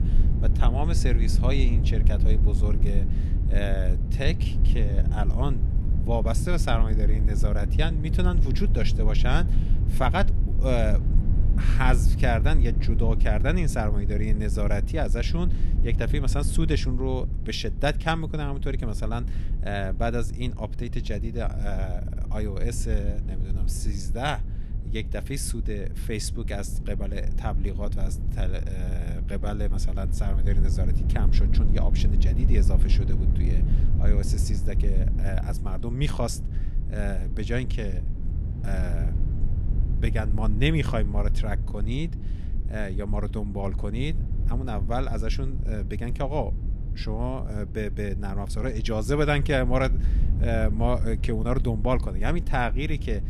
و تمام سرویس های این شرکت های بزرگ تک که الان وابسته به سرمایه داری نظارتی هن میتونن وجود داشته باشن فقط حذف کردن یا جدا کردن این سرمایه داری نظارتی ازشون یک دفعه مثلا سودشون رو به شدت کم میکنه همونطوری که مثلا بعد از این آپدیت جدید آی نمیدونم سیزده یک دفعه سود فیسبوک از قبل تبلیغات و از قبل مثلا سرمایه‌داری نظارتی کم شد چون یه آپشن جدیدی اضافه شده بود توی iOS 13 که از مردم میخواست به جای اینکه بگن ما نمیخوایم ما رو ترک کنید یا ما رو دنبال کنید همون اول ازشون بگن که آقا شما به, به نرمافزارها اجازه بدن که مارو ما که اونا رو دنبال کنه یا یعنی همین تغییری که